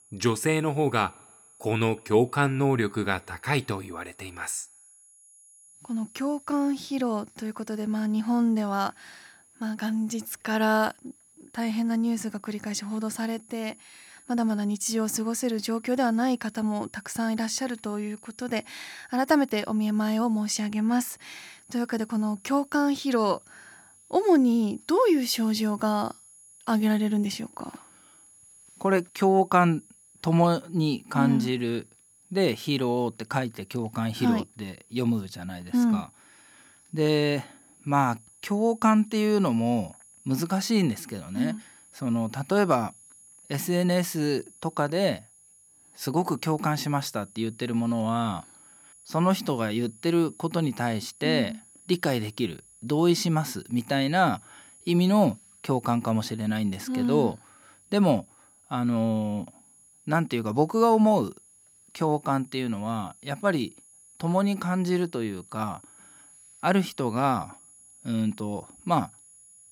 女性の方がこの共感能力が高いと言われていますこの共感疲労ということで、まあ、日本では、まあ、元日から大変なニュースが繰り返し報道されて。まだまだ日常を過ごせる状況ではない方もたくさんいらっしゃるということで改めてお見舞いを申し上げます。というわけでこの共感疲労主にどういううい症状が挙げられるんでしょうかこれ共感ともに感じる、うん、で疲労って書いて共感疲労って読むじゃないですか。はいうん、でまあ共感っていうのも難しいんですけどね。うん、その例えば SNS とかですごく共感しましたって言ってるものはその人が言ってることに対して理解できる、うん、同意しますみたいな意味の共感かもしれないんですけど、うん、でもあのなんていうか僕が思う共感っていうのはやっぱり共に感じるというかある人がうんと、まあ